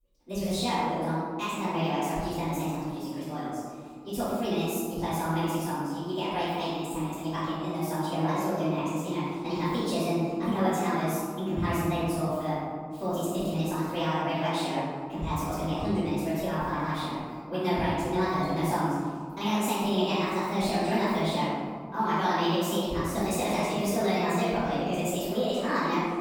This was a show that was on XFM and Radio X, so I produced them at the same time as producing Chris Moyles. You talk for three minutes, you play a song or maybe two songs, you you get a break for eight minutes, ten minutes, then you're back in, and within those songs, you go right. This is what we're doing next. This, you know, and you can have features. And I think I worked it out as in comparison, they would talk for forty to fifty minutes on a three-hour Radio X show, compared to what's going to be hundred minutes for a two-hour five live show with no breaks, with no adverts, with no songs. And again, I got the same feeling again after that first show. and join that first show, oh my god! I mean, it was seat of your pants stuff, and it still is actually because we're still learning how to do it properly. Because it's it's weird, it's hard, you know.